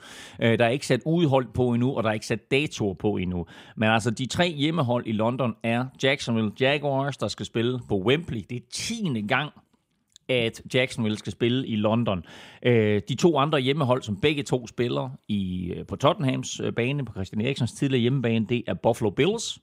øh, der er ikke sat udhold på endnu og der er ikke sat dator på endnu, men altså de tre hjemmehold i London er Jacksonville Jaguars der skal spille på Wembley det er tiende gang at Jacksonville skal spille i London øh, de to andre hjemmehold som begge to spiller i på Tottenhams øh, bane på Christian Eriksens tidligere hjemmebane det er Buffalo Bills